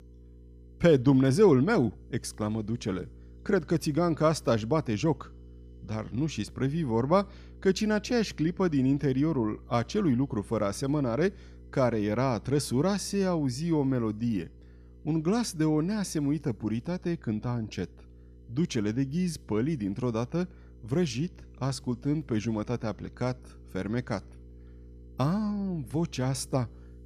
Pe Dumnezeul meu!" exclamă ducele. Cred că țiganca asta își bate joc!" Dar nu și spre vii vorba, căci în aceeași clipă din interiorul acelui lucru fără asemănare, care era trăsura, se auzi o melodie. Un glas de o neasemuită puritate cânta încet. Ducele de ghiz păli dintr-o dată, vrăjit, ascultând pe jumătatea plecat, fermecat. A, vocea asta!